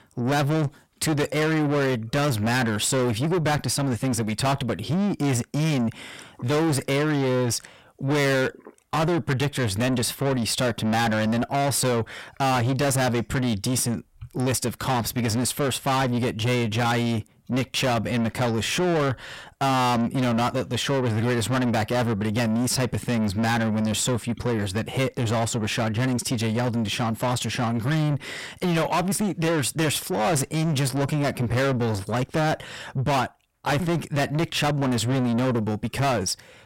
level to the area where it does matter. So if you go back to some of the things that we talked about, he is in those areas where other predictors than just 40 start to matter. And then also uh, he does have a pretty decent list of comps because in his first five you get Jay Jay, Nick Chubb, and Mikel Shore. Um, you know, not that the short was the greatest running back ever, but again, these type of things matter when there's so few players that hit. There's also Rashad Jennings, T.J. Yeldon, Deshaun Foster, Sean Green, and you know, obviously there's there's flaws in just looking at comparables like that, but I think that Nick Chubb one is really notable because